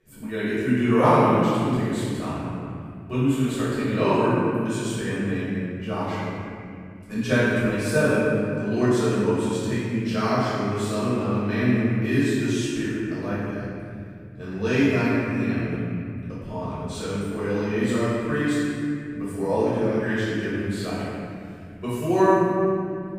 we got to get through Deuteronomy, which is going to take us some time, but who's going to start taking over is this man named Joshua. In chapter 27, the Lord said to Moses, take thee Joshua, the son of Nun, a man whom is the spirit. I like that. And lay thine hand upon him and set him before Eleazar the priest and before all the congregation to give him sight. Before